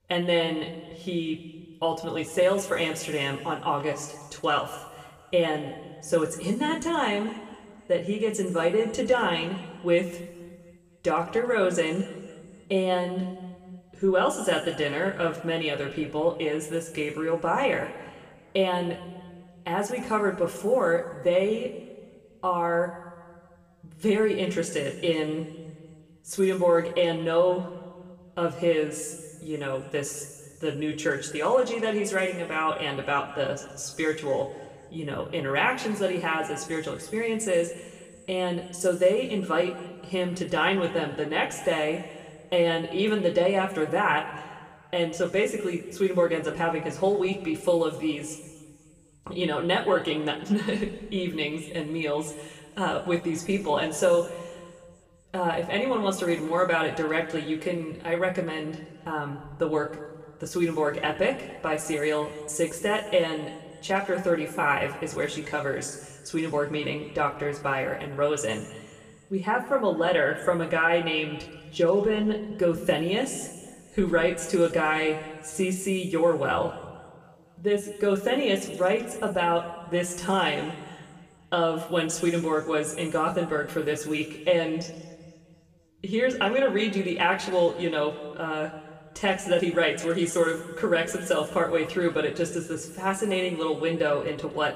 And then he ultimately sails for Amsterdam on August 12th. And so it's in that time that he gets invited to dine with Dr. Rosen. And who else is at the dinner of many other people is this Gabriel Beyer. And as we covered before they are very interested in swedenborg and know of his you know this the new church theology that he's writing about and about the spiritual you know interactions that he has his spiritual experiences and so they invite him to dine with them the next day and even the day after that and so basically swedenborg ends up having his whole week be full of these you know, networking evenings and meals uh, with these people. And so uh, if anyone wants to read more about it directly, you can, I recommend um, the work, The Swedenborg Epic by Serial Sigstedt, and chapter 35 is where she covers Swedenborg meeting, doctors, Bayer, and Rosen. We have from a letter from a guy named Jobin Gothenius, who writes to a guy, C.C. Yorwell, this Gothenius writes about this time of when Swedenborg was in Gothenburg for this week, and here's I'm going to read you the actual you know uh, text that he writes where he sort of corrects himself partway through, but it just is this fascinating little window into what